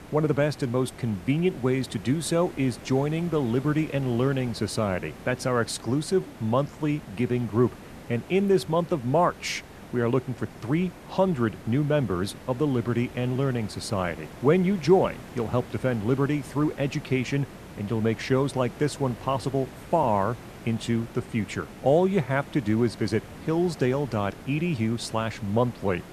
One of the best and most convenient ways to do so is joining the Liberty and Learning Society. That's our exclusive monthly giving group. And in this month of March, we are looking for 300 new members of the Liberty and Learning Society. When you join, you'll help defend liberty through education, and you'll make shows like this one possible far into the future. All you have to do is visit hillsdale.edu/slash/monthly